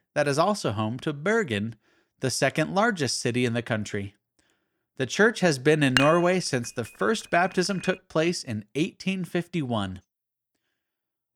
that is also home to Bergen, the second largest city in the country. The church has been in Norway since the first baptism took place in 1851.